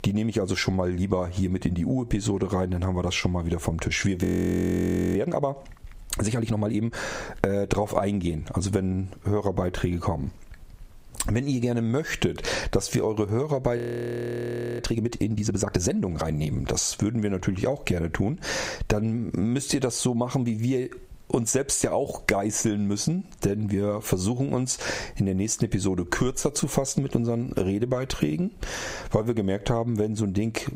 die nehme ich also schon mal lieber hier mit in die U-Episode rein, dann haben wir das schon mal wieder vom Tisch. Wir werden aber sicherlich noch mal eben äh, drauf eingehen, also wenn Hörerbeiträge kommen. Wenn ihr gerne möchtet, dass wir eure Hörerbeiträge mit in diese besagte Sendung reinnehmen, das würden wir natürlich auch gerne tun, dann müsst ihr das so machen, wie wir uns selbst ja auch geißeln müssen, denn wir versuchen uns in der nächsten Episode kürzer zu fassen mit unseren Redebeiträgen. Weil wir gemerkt haben, wenn so ein Ding